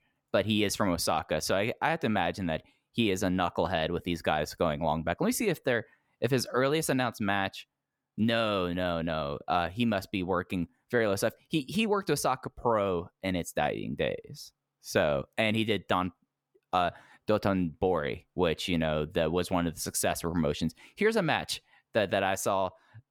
but he is from Osaka. So I, I have to imagine that he is a knucklehead with these guys going long back. Let me see if they're if his earliest announced match. No, no, no. Uh, he must be working very low stuff. He he worked with Soccer Pro in its dying days. So, and he did Don uh Dotonbori, which, you know, that was one of the successful promotions. Here's a match that, that I saw